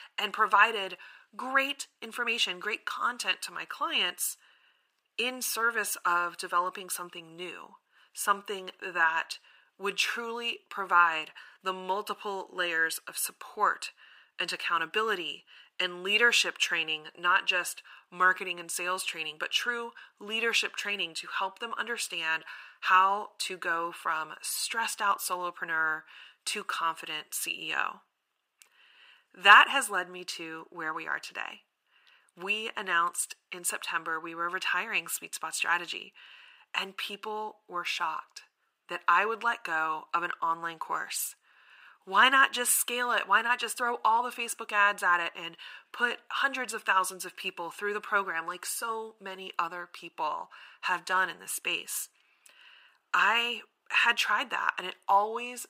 and provided great information great content to my clients in service of developing something new something that would truly provide the multiple layers of support and accountability and leadership training, not just marketing and sales training, but true leadership training to help them understand how to go from stressed out solopreneur to confident CEO. That has led me to where we are today. We announced in September we were retiring Sweet Spot Strategy and people were shocked that I would let go of an online course. Why not just scale it? Why not just throw all the Facebook ads at it and put hundreds of thousands of people through the program like so many other people have done in this space? I had tried that and it always